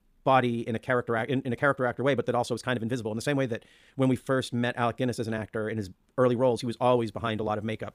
body in a character act in, in a character actor way, but that also is kind of invisible. In the same way that when we first met Alec Guinness as an actor in his early roles, he was always behind a lot of makeup